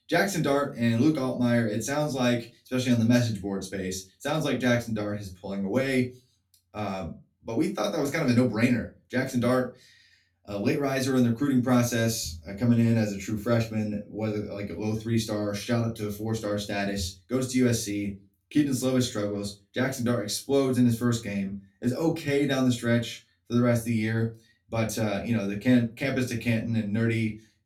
Jackson Dart and Luke Altmaier, it sounds like, especially on the message board space, sounds like Jackson Dart is pulling away. Um, but we thought that was kind of a no brainer. Jackson Dart, a late riser in the recruiting process, uh, coming in as a true freshman, was a, like a low three star, shout up to a four star status, goes to USC. Keaton Slovis struggles. Jackson Dart explodes in his first game, is okay down the stretch for the rest of the year. But uh, you know the camp- campus to Canton and nerdy